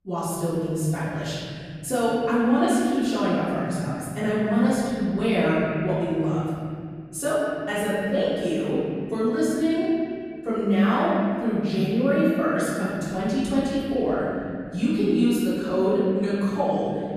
while still being stylish. So I want us to keep showing up for ourselves and I want us to wear what we love. So, as a thank you for listening from now through January 1st of 2024, you can use the code Nicole